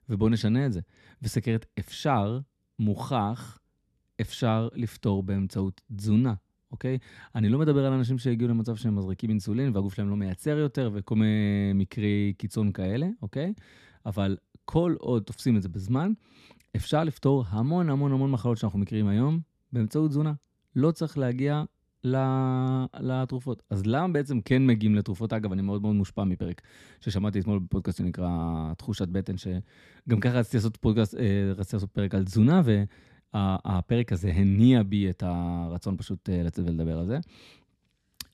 ובוא נשנה את זה. וסכרת, אפשר, מוכח, אפשר לפתור באמצעות תזונה, אוקיי? אני לא מדבר על אנשים שהגיעו למצב שהם מזריקים אינסולין והגוף שלהם לא מייצר יותר וכל מיני מקרי קיצון כאלה, אוקיי? אבל כל עוד תופסים את זה בזמן, אפשר לפתור המון המון המון מחלות שאנחנו מכירים היום באמצעות תזונה. לא צריך להגיע ל... לתרופות. אז למה בעצם כן מגיעים לתרופות? אגב, אני מאוד מאוד מושפע מפרק ששמעתי אתמול בפודקאסט שנקרא תחושת בטן, שגם ככה רציתי לעשות פרק על תזונה ו... הפרק הזה הניע בי את הרצון פשוט לצאת ולדבר על זה.